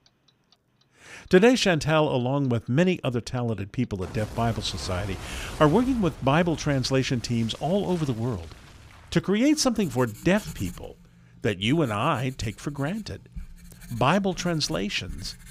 Today, Chantal, along with many other talented people at Deaf Bible Society, are working with Bible translation teams all over the world to create something for deaf people that you and I take for granted, Bible translations